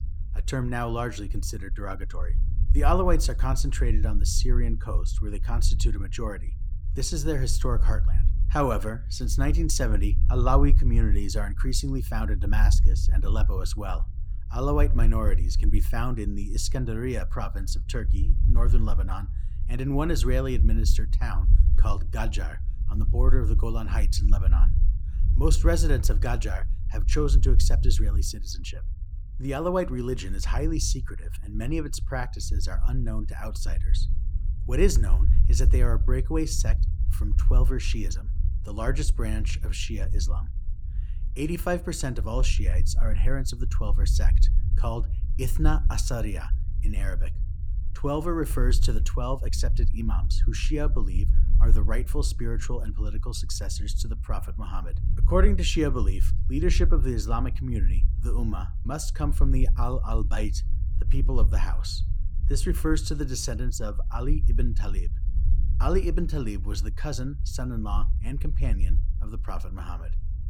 a term now largely considered derogatory. The Alawites are concentrated on the Syrian coast where they constitute a majority. This is their historic heartland. However, since 1970, Alawi communities are increasingly found in Damascus and Aleppo as well. Alawite minorities can be found in the Iskandariya province of Turkey, northern Lebanon, and in one Israeli administered town called Gajar on the border of the Golan Heights in Lebanon. Most residents of Gajar have chosen to accept Israeli citizenship. The Alawite religion is highly secretive, and many of its practices are unknown to outsiders. What is known is that they are a breakaway sect from Twelver Shi'ism, the largest branch of Shia Islam. 85% of all Shi'ites are adherents of the Twelver sect, called Ithna Asariya in Arabic. Twelver refers to the twelve accepted Imams who Shia believe. Are the rightful spiritual and political successors to the Prophet Muhammad? According to Shia belief, leadership of the Islamic community, the Ummah, must come from the Al Al Bayt, the people of the house. This refers to the descendants of Ali ibn Talib. Ali ibn Talib was the cousin, son in law, and companion of the Prophet Muhammad.